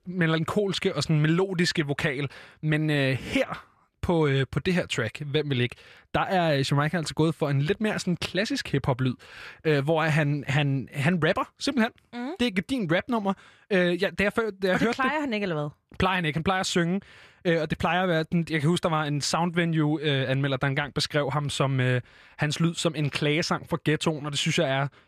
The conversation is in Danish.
melankolske og sådan melodiske vokal. Men øh, her på øh, på det her track, hvem vil ikke, der er Jamaica altså gået for en lidt mere sådan klassisk hiphop-lyd, øh, hvor han, han han rapper, simpelthen. Mm. Det er ikke din rap-nummer. Uh, ja, det er før, det er, og det, jeg har hørt det plejer det. han ikke, eller hvad? plejer han ikke, han plejer at synge, øh, og det plejer at være, den, jeg kan huske, der var en soundvenue-anmelder, der engang beskrev ham som øh, hans lyd som en klagesang fra ghettoen, og det synes jeg er